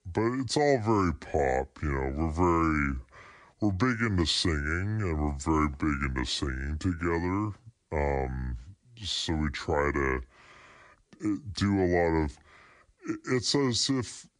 But it's all very pop. You know, we're very we're big into singing and we're very big into singing together um, so we try to do a lot of it's as if